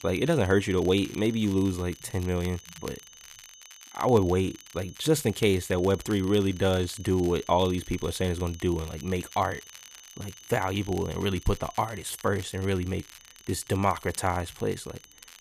Like, it doesn't hurt you to wait. Maybe you lose like ten million, but I would wait. Like, just in case that Web three really does do what all these people are saying is gonna do, and like make art like valuable and really put the artists first and really make this democratized place. Like,